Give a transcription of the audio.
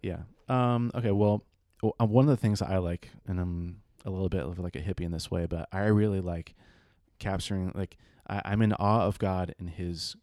Yeah. Um, okay. Well, one of the things that I like, and I'm a little bit of like a hippie in this way, but I really like capturing like. I'm in awe of God and His